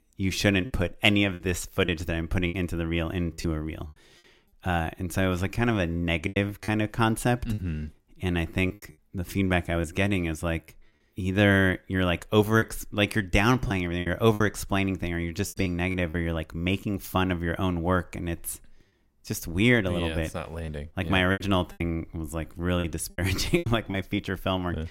you shouldn't put any of this footage that I'm putting into the reel into a reel. Uh, and so it was like kind of a negative kind of concept. Mm-hmm. And I think the feedback I was getting is like, either you're like over, like you're downplaying everything, or you're over explaining thing, or you're just being negative or you're like making fun of your own work. And it's just weird a yeah, little it's bit. It's not landing. Like yeah. my original thing was like really disparaging, like my feature film work. Yeah.